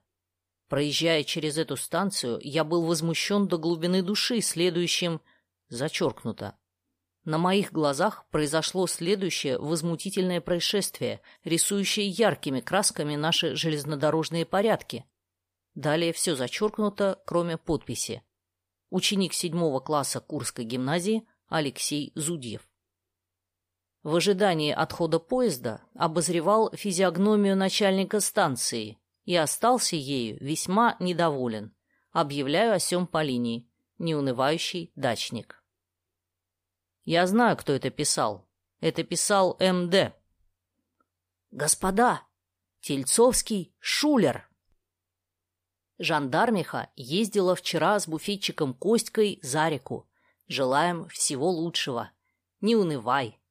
Проезжая через эту станцию, я был возмущен до глубины души следующим, зачеркнуто. На моих глазах произошло следующее возмутительное происшествие, рисующее яркими красками наши железнодорожные порядки – Далее все зачеркнуто, кроме подписи. Ученик седьмого класса Курской гимназии Алексей Зудьев. В ожидании отхода поезда обозревал физиогномию начальника станции и остался ею весьма недоволен. Объявляю о сем по линии. Неунывающий дачник. Я знаю, кто это писал. Это писал М.Д. Господа, Тельцовский шулер. Жандармиха ездила вчера с буфетчиком Костькой за реку. Желаем всего лучшего. Не унывай,